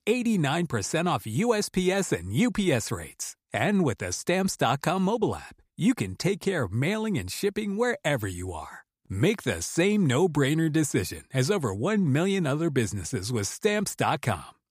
89% off USPS and UPS rates. And with the Stamps.com mobile app, you can take care of mailing and shipping wherever you are. Make the same no brainer decision as over 1 million other businesses with Stamps.com.